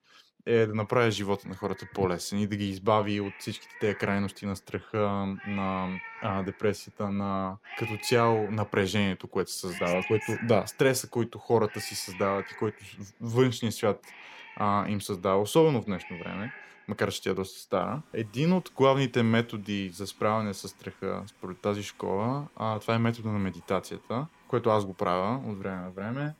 е да направя живота на хората по-лесен и да ги избави от всичките те крайности на страха, на а, депресията, на като цяло напрежението, което се създава. Стрес. Което, да, стреса, който хората си създават и който външния свят а, им създава, особено в днешно време, макар тя е доста стара. Един от главните методи за справяне с страха, според тази школа, а, това е метода на медитацията, което аз го правя от време на време